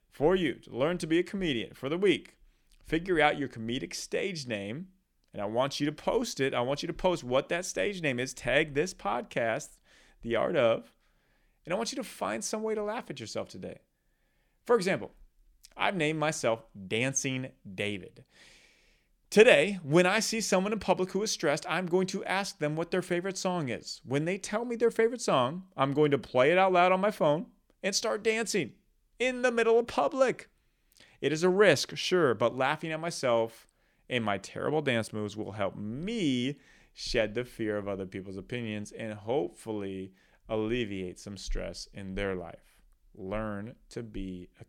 for you, to learn to be a comedian for the week. Figure out your comedic stage name, and I want you to post it. I want you to post what that stage name is, tag this podcast, The Art of, and I want you to find some way to laugh at yourself today. For example, I've named myself Dancing David. Today, when I see someone in public who is stressed, I'm going to ask them what their favorite song is. When they tell me their favorite song, I'm going to play it out loud on my phone and start dancing in the middle of public. It is a risk, sure, but laughing at myself and my terrible dance moves will help me shed the fear of other people's opinions and hopefully alleviate some stress in their life. Learn to be a